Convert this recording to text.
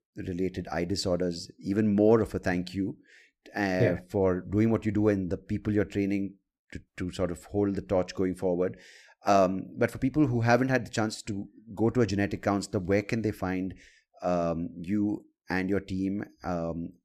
related eye disorders even more of a thank you uh yeah. for doing what you do and the people you're training to, to sort of hold the torch going forward. Um, but for people who haven't had the chance to go to a genetic counselor, where can they find um you and your team? Um,